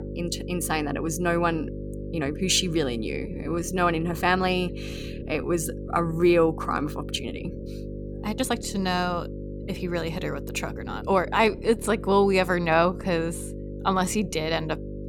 in, t- in saying that it was no one you know who she really knew it was no one in her family it was a real crime of opportunity i'd just like to know if he really hit her with the truck or not or i it's like will we ever know because unless he did end up